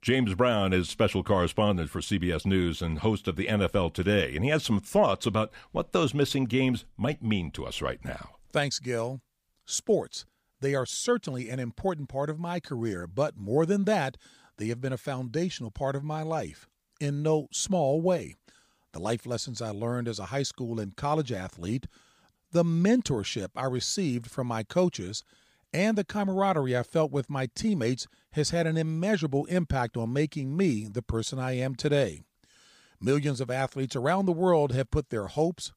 James Brown is special correspondent for CBS News and host of the NFL Today, and he has some thoughts about what those missing games might mean to us right now. Thanks, Gil. Sports. They are certainly an important part of my career, but more than that, they have been a foundational part of my life in no small way. The life lessons I learned as a high school and college athlete, the mentorship I received from my coaches, and the camaraderie I felt with my teammates has had an immeasurable impact on making me the person I am today. Millions of athletes around the world have put their hopes,